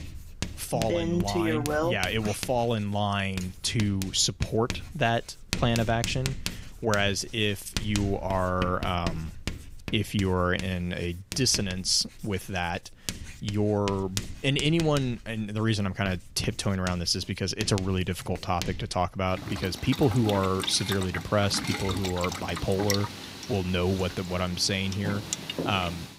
fall Bend in line. To your will. Yeah, it will fall in line to support that plan of action. Whereas, if you, are, um, if you are in a dissonance with that, you're, and anyone, and the reason I'm kind of tiptoeing around this is because it's a really difficult topic to talk about. Because people who are severely depressed, people who are bipolar, will know what, the, what I'm saying here. Um,